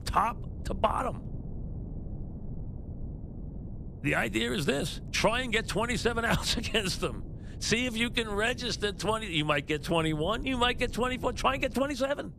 top to bottom the idea is this try and get 27 outs against them see if you can register 20 you might get 21 you might get 24 try and get 27